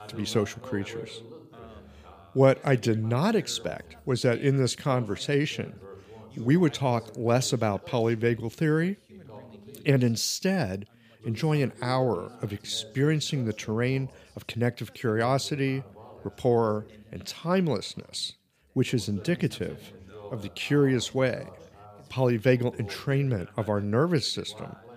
to be social creatures. What I did not expect was that in this conversation, we would talk less about polyvagal theory and instead. Enjoy an hour of experiencing the terrain of connective curiosity, rapport, and timelessness, which is indicative of the curious way polyvagal entrainment of our nervous system